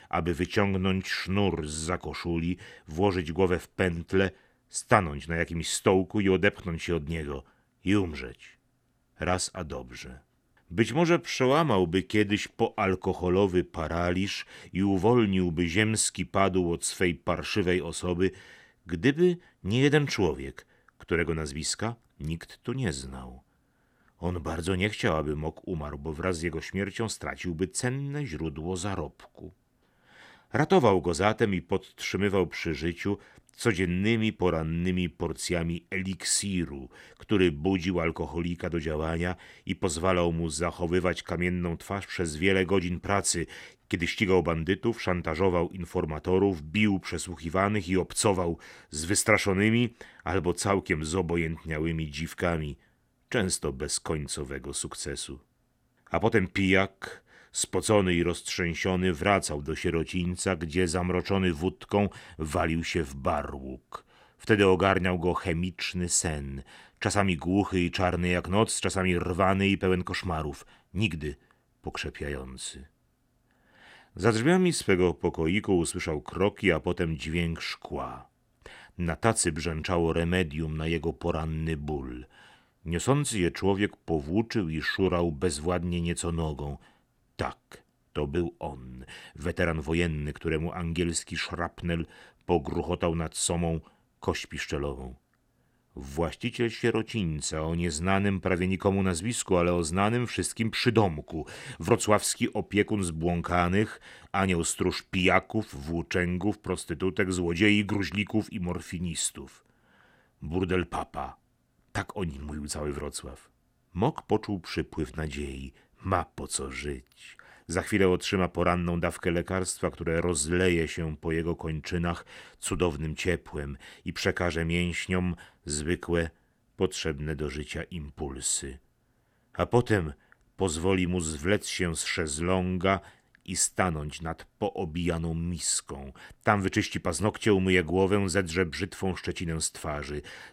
aby wyciągnąć sznur z zakoszuli, włożyć głowę w pętle, stanąć na jakimś stołku i odepchnąć się od niego, i umrzeć. Raz a dobrze. Być może przełamałby kiedyś poalkoholowy paraliż i uwolniłby ziemski padł od swej parszywej osoby, gdyby nie jeden człowiek, którego nazwiska, nikt tu nie znał. On bardzo nie chciał, aby mógł umarł, bo wraz z jego śmiercią straciłby cenne źródło zarobku. Ratował go zatem i podtrzymywał przy życiu codziennymi porannymi porcjami eliksiru, który budził alkoholika do działania i pozwalał mu zachowywać kamienną twarz przez wiele godzin pracy, kiedy ścigał bandytów, szantażował informatorów, bił przesłuchiwanych i obcował z wystraszonymi albo całkiem zobojętniałymi dziwkami. Często bez końcowego sukcesu. A potem pijak, spocony i roztrzęsiony, wracał do sierocińca, gdzie zamroczony wódką walił się w barłuk. Wtedy ogarniał go chemiczny sen, czasami głuchy i czarny jak noc, czasami rwany i pełen koszmarów, nigdy pokrzepiający. Za drzwiami swego pokoiku usłyszał kroki, a potem dźwięk szkła. Na tacy brzęczało remedium na jego poranny ból. Niosący je człowiek powłóczył i szurał bezwładnie nieco nogą. Tak, to był on, weteran wojenny, któremu angielski szrapnel pogruchotał nad somą koś piszczelową. Właściciel sierocińca o nieznanym prawie nikomu nazwisku, ale o znanym wszystkim przy domku, wrocławski opiekun zbłąkanych, anioł stróż pijaków, włóczęgów, prostytutek, złodziei, gruźlików i morfinistów. Burdel papa tak o nim mówił cały Wrocław. Mok poczuł przypływ nadziei. Ma po co żyć. Za chwilę otrzyma poranną dawkę lekarstwa, które rozleje się po jego kończynach cudownym ciepłem i przekaże mięśniom zwykłe, potrzebne do życia impulsy. A potem pozwoli mu zwlec się z szezlonga i stanąć nad poobijaną miską. Tam wyczyści paznokcie, umyje głowę, zedrze brzytwą szczecinę z twarzy.